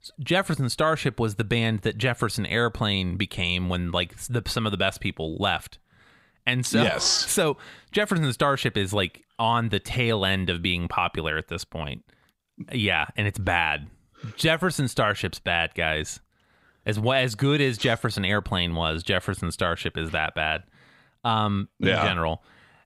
Jefferson Starship was the band that Jefferson Airplane became when like the, some of the best people left, and so yes. so Jefferson Starship is like on the tail end of being popular at this point. Yeah, and it's bad. Jefferson Starship's bad, guys. As well, as good as Jefferson Airplane was, Jefferson Starship is that bad um, in yeah. general.